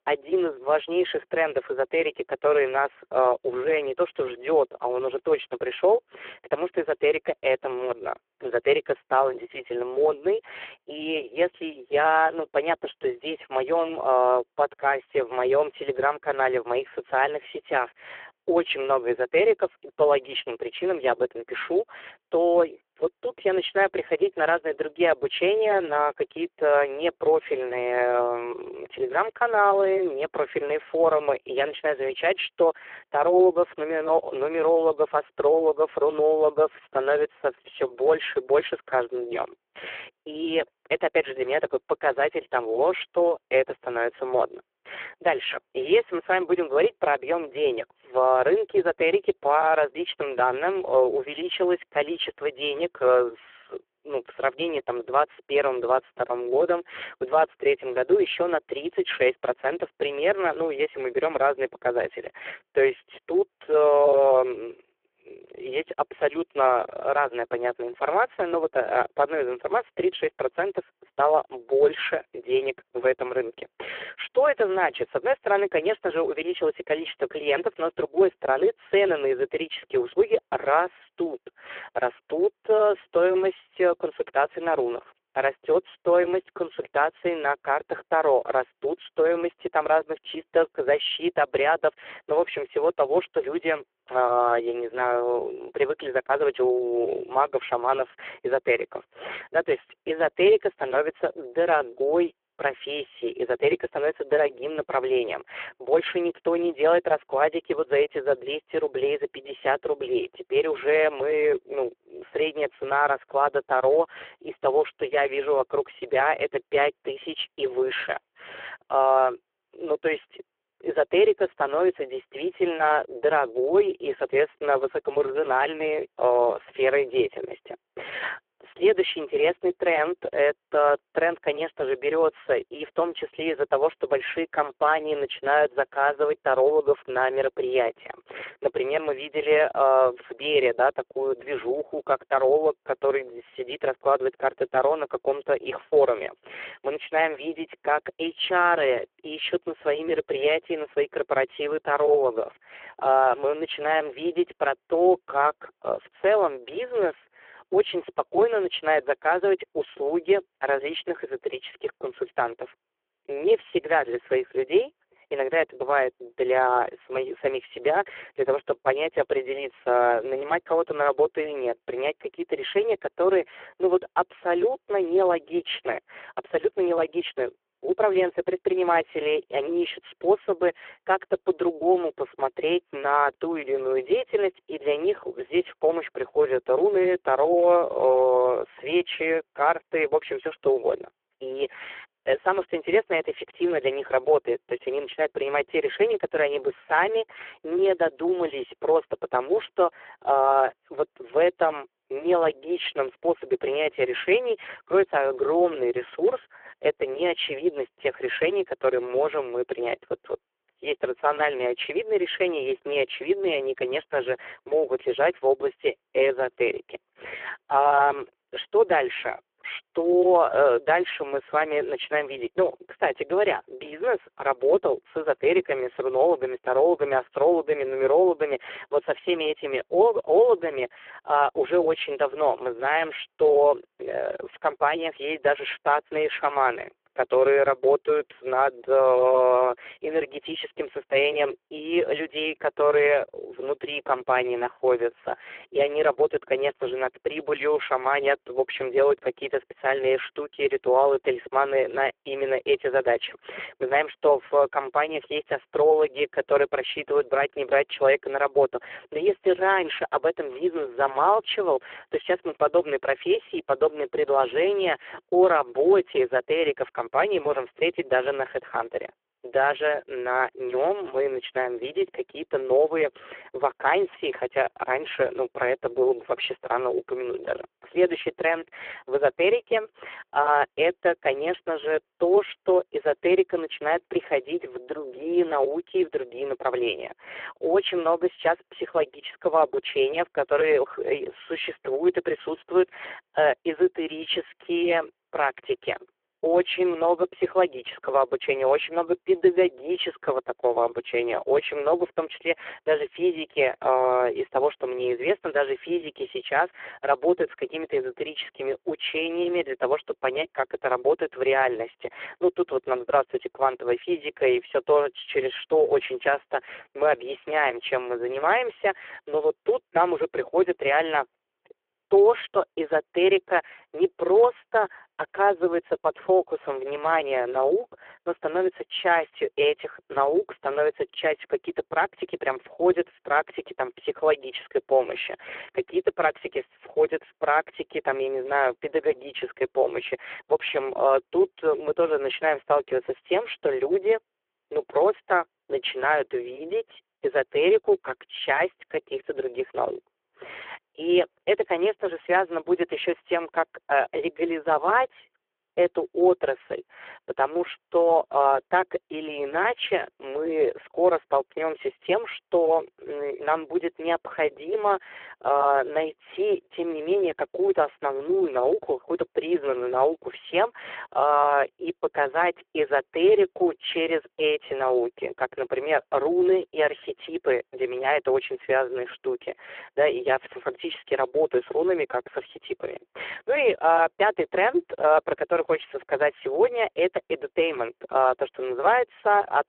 один из важнейших трендов эзотерики, который нас уже не то что ждет, а он уже точно пришел, к тому, что эзотерика — это модно. Эзотерика стала действительно модной. И если я. Ну понятно, что здесь в моем э, подкасте, в моем телеграм-канале, в моих социальных сетях очень много эзотериков, и по логичным причинам я об этом пишу, то вот тут я начинаю приходить на разные другие обучения, на какие-то непрофильные телеграм-каналы, непрофильные форумы, и я начинаю замечать, что тарологов, нумерологов, астрологов, рунологов становится все больше и больше с каждым днем. И это, опять же, для меня такой показатель того, что это становится модно. Дальше. Если мы с вами будем говорить про объем денег, в рынке эзотерики по различным данным увеличилось количество денег с, ну, в сравнении там, с 2021-2022 годом, в 2023 году еще на 36% примерно ну, если мы берем разные показатели. То есть тут э- есть абсолютно разная понятная информация, но вот по одной из информаций 36% стало больше денег в этом рынке. Что это значит? С одной стороны, конечно же, увеличилось и количество клиентов, но с другой стороны, цены на эзотерические услуги растут. Растут стоимость консультаций на рунах, растет стоимость консультаций на картах Таро, растут стоимости там разных чисток, защит, обрядов, ну, в общем, всего того, что люди э, я не знаю, привыкли заказывать у магов, шаманов, эзотериков. Да, то есть эзотерика становится дорогой профессии, эзотерика становится дорогим направлением. Больше никто не делает раскладики вот за эти, за 200 рублей, за 50 рублей. Теперь уже мы, ну, средняя цена расклада Таро из того, что я вижу вокруг себя, это 5000 и выше. Ну, то есть эзотерика становится действительно дорогой и, соответственно, высокоморринальной сферы деятельности. Следующий интересный тренд, это тренд, конечно же, берется и в том числе из-за того, что большие компании начинают заказывать тарологов на мероприятия. Например, мы видели э, в Сбере да, такую движуху, как таролог, который сидит, раскладывает карты таро на каком-то их форуме. Мы начинаем видеть, как HR... И ищут на свои мероприятия, на свои корпоративы тарологов. Мы начинаем видеть про то, как в целом бизнес очень спокойно начинает заказывать услуги различных эзотерических консультантов. Не всегда для своих людей. Иногда это бывает для самих себя, для того, чтобы понять и определиться, нанимать кого-то на работу или нет, принять какие-то решения, которые ну вот, абсолютно нелогичны. Абсолютно нелогичны. Управленцы, предприниматели они ищут способы как-то по-другому посмотреть на ту или иную деятельность, и для них здесь в помощь приходят руны, таро, э, свечи, карты в общем, все что угодно. И самое что интересно, это эффективно для них работает. То есть они начинают принимать те решения, которые они бы сами не додумались, просто потому что э, вот в этом нелогичном способе принятия решений, кроется огромный ресурс. Это неочевидность тех решений, которые можем мы принять. Вот, вот, Есть рациональные очевидные решения, есть неочевидные. Они, конечно же, могут лежать в области эзотерики. А, что дальше? что э, дальше мы с вами начинаем видеть. Ну, кстати говоря, бизнес работал с эзотериками, с рунологами, с астрологами, нумерологами, вот со всеми этими ологами э, уже очень давно. Мы знаем, что э, в компаниях есть даже штатные шаманы. Которые работают над э, энергетическим состоянием и людей, которые внутри компании находятся. И они работают, конечно же, над прибылью, шаманят, в общем, делают какие-то специальные штуки, ритуалы, талисманы на именно эти задачи. Мы знаем, что в компаниях есть астрологи, которые просчитывают брать, не брать человека на работу. Но если раньше об этом бизнес замалчивал, то сейчас мы подобные профессии, подобные предложения о работе эзотериков компании можем встретить даже на Headhunter. Даже на нем мы начинаем видеть какие-то новые вакансии, хотя раньше ну, про это было бы вообще странно упомянуть даже. Следующий тренд в эзотерике – это, конечно же, то, что эзотерика начинает приходить в другие науки и в другие направления. Очень много сейчас психологического обучения, в котором существуют и присутствуют эзотерические практики. Очень много психологического обучения, очень много педагогического такого обучения, очень много в том числе даже физики, э, из того, что мне известно, даже физики сейчас работают с какими-то эзотерическими учениями для того, чтобы понять, как это работает в реальности. Ну, тут вот нам, здравствуйте, квантовая физика и все то, через что очень часто мы объясняем, чем мы занимаемся, но вот тут нам уже приходит реально то, что эзотерика не просто оказывается под фокусом внимания наук, но становится частью этих наук, становится частью какие-то практики, прям входит в практики там психологической помощи, какие-то практики входят в практики там, я не знаю, педагогической помощи. В общем, тут мы тоже начинаем сталкиваться с тем, что люди, ну просто начинают видеть эзотерику как часть каких-то других наук. И это, конечно же, связано будет еще с тем, как э, легализовать. Эту отрасль. Потому что так или иначе, мы скоро столкнемся с тем, что нам будет необходимо найти, тем не менее, какую-то основную науку, какую-то признанную науку всем, и показать эзотерику через эти науки. Как, например, руны и архетипы. Для меня это очень связанные штуки. Да? И я фактически работаю с рунами, как с архетипами. Ну и пятый тренд, про который, хочется сказать сегодня это edutainment то что называется